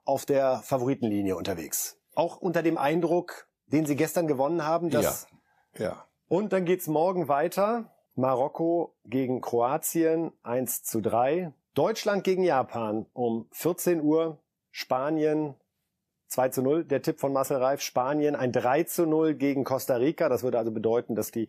auf der Favoritenlinie unterwegs. Auch unter dem Eindruck, den Sie gestern gewonnen haben, dass. Ja. ja. Und dann geht es morgen weiter. Marokko gegen Kroatien 1 zu 3. Deutschland gegen Japan um 14 Uhr. Spanien 2 zu 0, der Tipp von Marcel Reif. Spanien ein 3 zu 0 gegen Costa Rica. Das würde also bedeuten, dass die